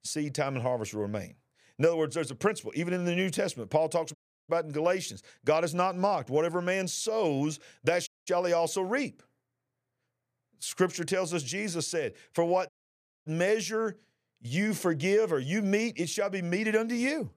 seed time and harvest will remain. In other words, there's a principle, even in the New Testament, Paul talks about in Galatians God is not mocked. Whatever man sows, that shall he also reap. Scripture tells us Jesus said, For what measure you forgive or you meet, it shall be meted unto you.